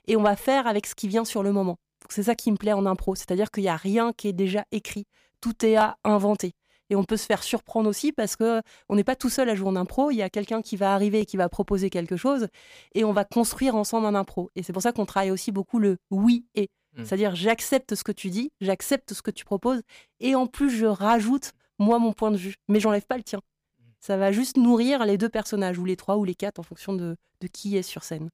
et on va faire avec ce qui vient sur le moment. Donc, c'est ça qui me plaît en impro, c'est-à-dire qu'il n'y a rien qui est déjà écrit. Tout est à inventer. Et on peut se faire surprendre aussi parce qu'on n'est pas tout seul à jouer en impro, il y a quelqu'un qui va arriver et qui va proposer quelque chose. Et on va construire ensemble un impro. Et c'est pour ça qu'on travaille aussi beaucoup le oui et... C'est-à-dire, j'accepte ce que tu dis, j'accepte ce que tu proposes, et en plus, je rajoute, moi, mon point de vue, mais j'enlève pas le tien. Ça va juste nourrir les deux personnages, ou les trois, ou les quatre, en fonction de, de qui est sur scène.